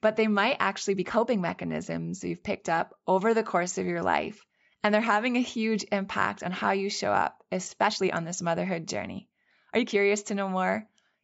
but they might actually be coping mechanisms you've picked up over the course of your life. And they're having a huge impact on how you show up, especially on this motherhood journey. Are you curious to know more?